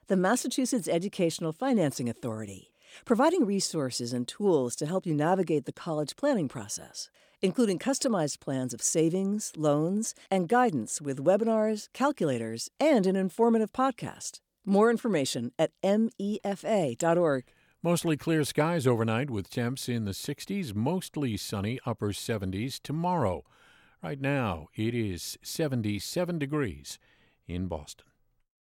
the Massachusetts Educational Financing Authority, providing resources and tools to help you navigate the college planning process, including customized plans of savings, loans, and guidance with webinars, calculators, and an informative podcast. More information at MEFA.org. Mostly clear skies overnight with temps in the 60s, mostly sunny upper 70s tomorrow. Right now, it is 77 degrees in Boston.